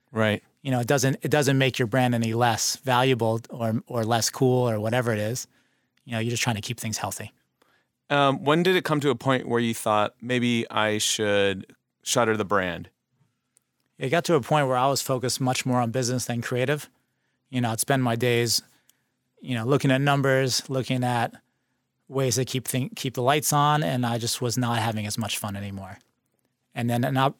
right you know it doesn't it doesn't make your brand any less valuable or or less cool or whatever it is you know you're just trying to keep things healthy um, when did it come to a point where you thought maybe i should shutter the brand it got to a point where i was focused much more on business than creative you know I'd spend my days you know looking at numbers looking at ways to keep th- keep the lights on and I just was not having as much fun anymore and then an op-